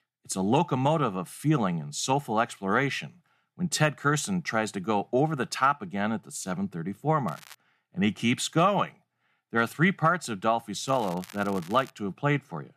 It's a locomotive of feeling and soulful exploration. When Ted Kirsten tries to go over the top again at the 734 mark. And he keeps going. There are three parts of Dolphy's solo that I would like to have played for you.